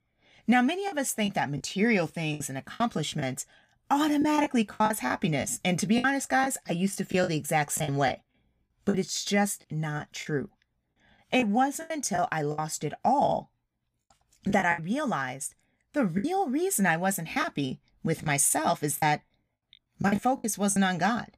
Now, many of us think that material things and accomplishments automatically cause happiness. And to be honest, guys, I used to feel the exact same way. But it's just not true. It wasn't until I lost it all that I realized. The real reason I wasn't happy with myself is that my focus wasn't on God.